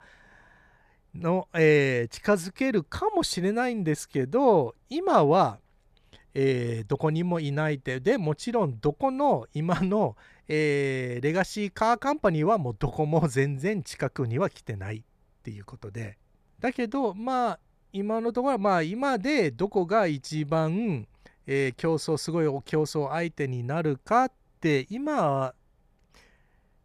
の、えー、近づけるかもしれないんですけど今は、えー、どこにもいないってでもちろんどこの今の、えー、レガシーカーカンパニーはもうどこも全然近くには来てないっていうことでだけどまあ今のところはまあ今でどこが一番競争すごい競争相手になるかって今